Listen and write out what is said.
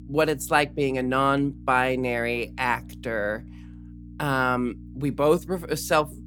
what it's like being a non-binary actor. Um, we both